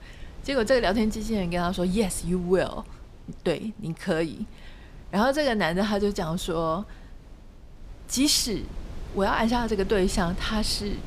？”结果这个聊天机器人跟他说：“Yes, you will。对，你可以。”然后这个男的他就讲说：“即使我要按下这个对象，他是